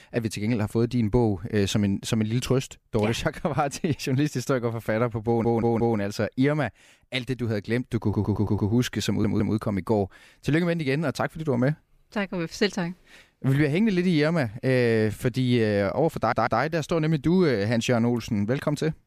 at vi til gengæld har fået din bog øh, som, en, som en lille trøst. Dårlig chakra ja. var til Journalistisk og forfatter på bogen, altså Irma, alt det du havde glemt, du kunne huske, som udkom i går. Tillykke med igen, og tak fordi du var med. Tak og tak. Vi bliver hængende lidt i Irma, fordi over for dig, der står nemlig du, Hans-Jørgen Olsen. Velkommen til.